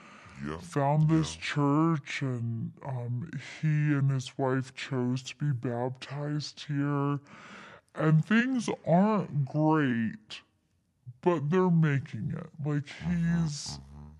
yeah, found this yeah. church. And um, he and his wife chose to be baptized here. And things aren't great, but they're making it. Like he's mm-hmm, mm-hmm.